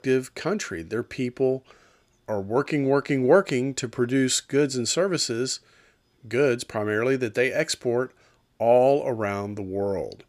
country. Their people are working, working, working to produce goods and services, goods primarily that they export all around the world.